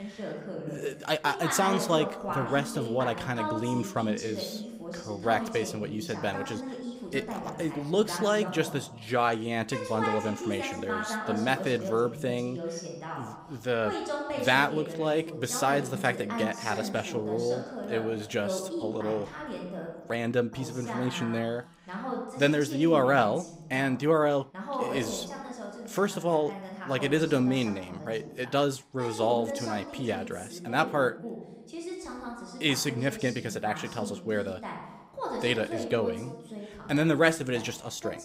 I, I, it sounds like the rest of what I kind of gleaned from it is correct based on what you said, Ben, which is. It, it looks like just this gigantic bundle of information. There's the method verb thing, the that looks like besides the fact that get had a special rule, it was just a little random piece of information there. Then there's the URL, and the URL is first of all like it is a domain name, right? It does resolve to an IP address, and that part is significant because it actually tells us where the data is going and then the rest of it is just a string